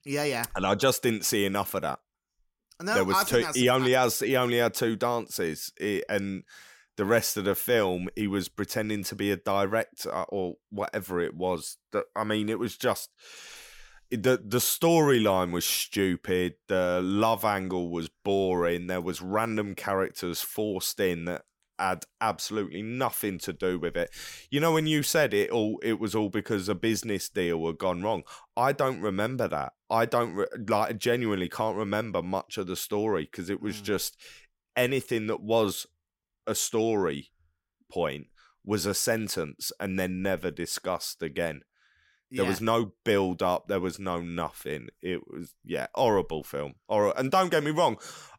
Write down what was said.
Yeah, yeah. And I just didn't see enough of that. No, there was I two. I he only that. has he only had two dances, he, and the rest of the film, he was pretending to be a director or whatever it was. The, I mean, it was just the the storyline was stupid. The love angle was boring. There was random characters forced in that had absolutely nothing to do with it. You know when you said it all it was all because a business deal had gone wrong. I don't remember that. I don't re- like genuinely can't remember much of the story because it was mm. just anything that was a story point was a sentence and then never discussed again. There yeah. was no build up. There was no nothing. It was yeah, horrible film. And don't get me wrong,